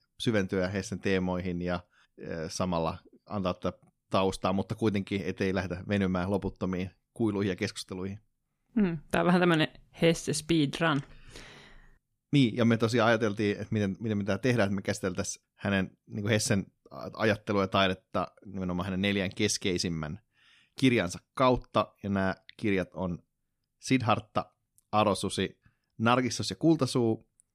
syventyä heidän teemoihin ja ä, samalla antaa taustaa, mutta kuitenkin ettei lähtä venymään loputtomiin kuiluihin ja keskusteluihin. Tämä on vähän tämmöinen Hesse speedrun. Niin, ja me tosiaan ajateltiin, että miten, miten me tää tehdään, että me käsiteltäisiin hänen niin Hessen ajattelua ja taidetta nimenomaan hänen neljän keskeisimmän kirjansa kautta. Ja nämä kirjat on Siddhartha, Arosusi, Nargissos ja Kultasuu